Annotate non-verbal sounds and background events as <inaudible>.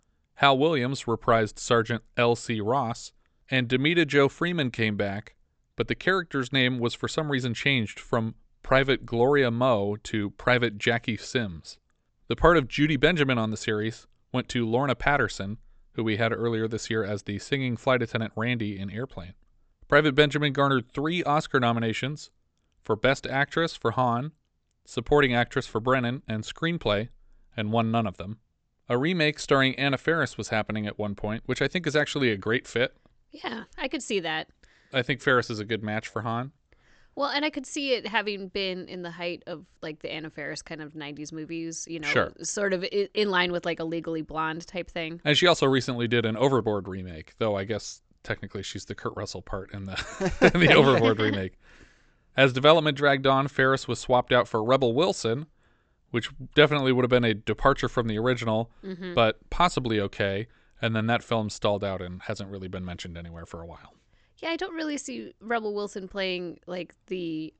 Hal Williams reprised Sergeant L. C. Ross, and Demita Joe Freeman came back, but the character's name was for some reason changed from Private Gloria Moe to Private Jackie Sims. The part of Judy Benjamin on the series went to Lorna Patterson, who we had earlier this year as the singing flight attendant Randy in Airplane. Private Benjamin garnered three Oscar nominations for Best Actress for Han, supporting actress for Brennan and screenplay and won none of them a remake starring Anna Ferris was happening at one point which I think is actually a great fit yeah I could see that I think Ferris is a good match for Han well and I could see it having been in the height of like the Anna Ferris kind of 90s movies you know sure. sort of I- in line with like a legally blonde type thing and she also recently did an overboard remake though I guess technically she's the Kurt Russell part in the, <laughs> in the overboard remake. <laughs> As development dragged on, Ferris was swapped out for Rebel Wilson, which definitely would have been a departure from the original, mm-hmm. but possibly okay. And then that film stalled out and hasn't really been mentioned anywhere for a while. Yeah, I don't really see Rebel Wilson playing like the